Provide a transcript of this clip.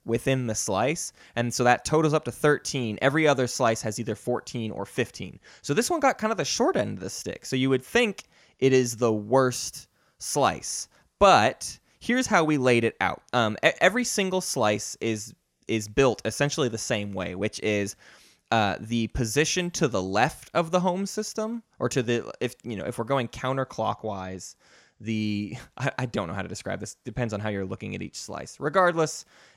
within the slice. And so that totals up to 13. Every other slice has either 14 or fifteen. So this one got kind of the short end of the stick. So you would think it is the worst slice. but here's how we laid it out. Um, every single slice is is built essentially the same way, which is, uh the position to the left of the home system or to the if you know if we're going counterclockwise the I, I don't know how to describe this depends on how you're looking at each slice regardless